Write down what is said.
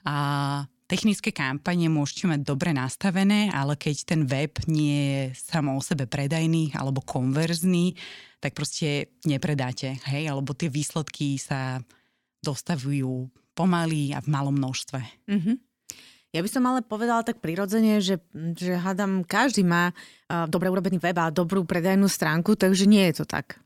A Technické kampanie môžete mať dobre nastavené, ale keď ten web nie je samo o sebe predajný alebo konverzný, tak proste nepredáte. Hej, alebo tie výsledky sa dostavujú pomaly a v malom množstve. Uh-huh. Ja by som ale povedala tak prirodzene, že, že hádam každý má uh, dobre urobený web a dobrú predajnú stránku, takže nie je to tak.